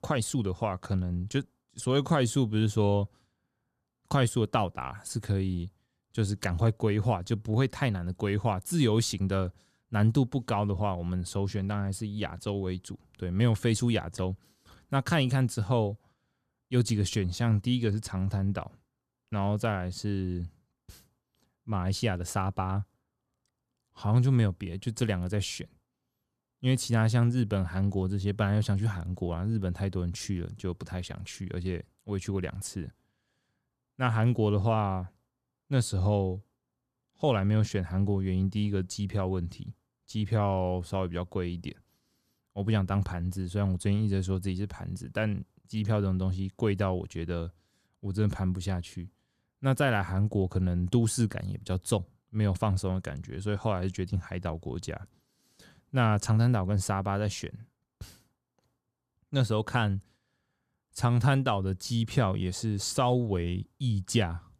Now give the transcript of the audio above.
快速的话，可能就所谓快速，不是说快速的到达是可以。就是赶快规划，就不会太难的规划。自由行的难度不高的话，我们首选当然是以亚洲为主。对，没有飞出亚洲，那看一看之后有几个选项。第一个是长滩岛，然后再来是马来西亚的沙巴，好像就没有别，就这两个在选。因为其他像日本、韩国这些，本来又想去韩国啊，日本太多人去了，就不太想去。而且我也去过两次。那韩国的话。那时候，后来没有选韩国原因，第一个机票问题，机票稍微比较贵一点，我不想当盘子。虽然我最近一直说自己是盘子，但机票这种东西贵到我觉得我真的盘不下去。那再来韩国，可能都市感也比较重，没有放松的感觉，所以后来就决定海岛国家。那长滩岛跟沙巴在选，那时候看长滩岛的机票也是稍微溢价